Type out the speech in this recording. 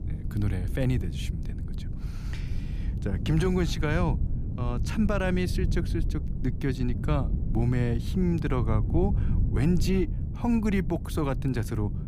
그 노래 팬이 되주시면 되는 거죠. 자 김종근 씨가요. 어 찬바람이 쓸쩍쓸쩍 느껴지니까 몸에 힘 들어가고 왠지 헝그리 복서 같은 자세로